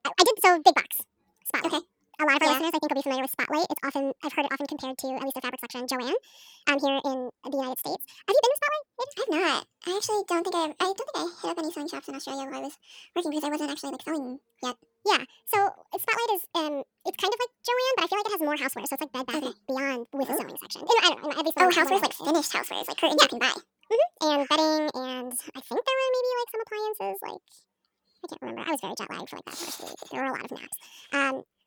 I, I did so big box spotlight. Okay. A lot of our yeah. listeners, I think, will be familiar with Spotlight. It's often, I've heard it often compared to at least their fabric selection, Joanne, um, here in the United States. Have you been to Spotlight, Aiden? I have not. I actually don't think I have, I don't think I hit up any sewing shops in Australia while I was working because I wasn't actually like sewing yet. Yeah. So Spotlight is, um it's kind of like Joanne, but I feel like it has more houseware. So it's like bed, bathroom. Okay. Beyond with Ooh. a sewing section, in I don't know, in my, at least the oh I, housewares one like in. finished housewares like curtains yeah. you can buy, Mm-hmm. and bedding and I think there were maybe like some appliances like I can't remember. I was very jet lagged for like that first week. there were a lot of naps. Um,